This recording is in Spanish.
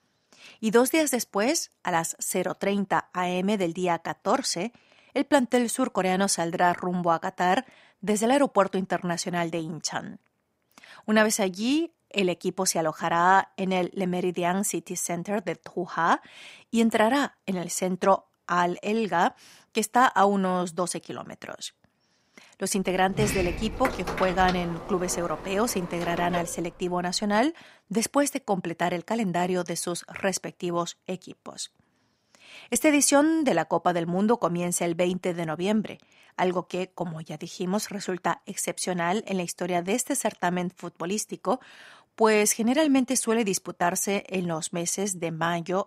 Y dos días después, a las 0:30 am del día 14, el plantel surcoreano saldrá rumbo a Qatar desde el Aeropuerto Internacional de Incheon. Una vez allí, el equipo se alojará en el Le Meridian City Center de Doha y entrará en el centro Al-Elga que está a unos 12 kilómetros. Los integrantes del equipo que juegan en clubes europeos se integrarán al selectivo nacional después de completar el calendario de sus respectivos equipos. Esta edición de la Copa del Mundo comienza el 20 de noviembre, algo que, como ya dijimos, resulta excepcional en la historia de este certamen futbolístico, pues generalmente suele disputarse en los meses de mayo